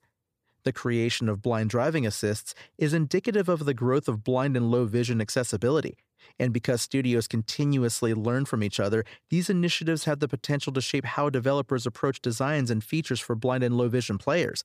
The creation of blind driving assists is indicative of the growth of blind and low vision accessibility. And because studios continuously learn from each other, these initiatives have the potential to shape how developers approach designs and features for blind and low vision players.